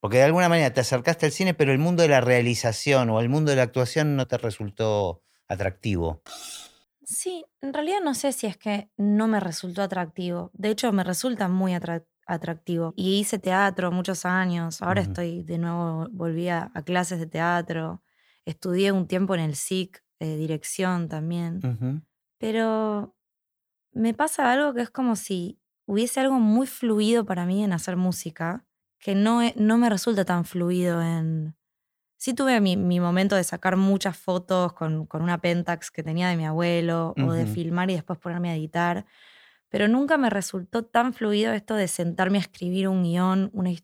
Porque de alguna manera te acercaste al cine, pero el mundo de la realización o el mundo de la actuación no te resultó atractivo. Sí, en realidad no sé si es que no me resultó atractivo. De hecho, me resulta muy atractivo. Y hice teatro muchos años. Ahora uh-huh. estoy de nuevo, volví a, a clases de teatro. Estudié un tiempo en el SIC de dirección también. Uh-huh. Pero me pasa algo que es como si hubiese algo muy fluido para mí en hacer música, que no, no me resulta tan fluido en. Sí, tuve mi, mi momento de sacar muchas fotos con, con una pentax que tenía de mi abuelo, uh-huh. o de filmar y después ponerme a editar. Pero nunca me resultó tan fluido esto de sentarme a escribir un guión, una